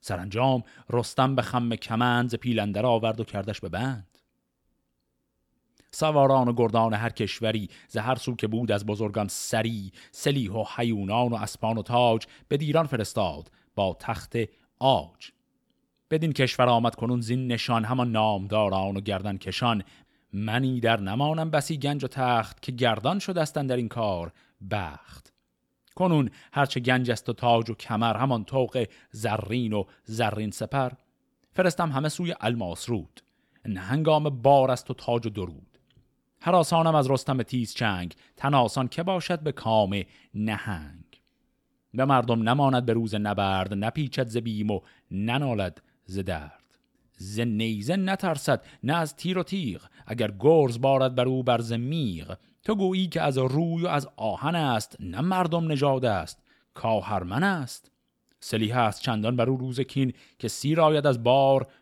سرانجام رستم به خم کمند ز پیلندر آورد و کردش به بند سواران و گردان هر کشوری ز هر سو که بود از بزرگان سری سلیح و حیونان و اسپان و تاج به دیران فرستاد با تخت آج بدین کشور آمد کنون زین نشان همان نامداران و گردن کشان منی در نمانم بسی گنج و تخت که گردان شدستن در این کار بخت کنون هرچه گنج است و تاج و کمر همان توق زرین و زرین سپر فرستم همه سوی الماس رود نه هنگام بار است و تاج و درود هر آسانم از رستم تیز چنگ تن آسان که باشد به کام نهنگ به مردم نماند به روز نبرد نپیچد ز بیم و ننالد ز درد ز نیزه نترسد نه از تیر و تیغ اگر گرز بارد بر او بر ز میغ تو گویی که از روی و از آهن است نه مردم نژاد است کاهرمن است سلیحه است چندان بر او روز کین که سیر آید از بار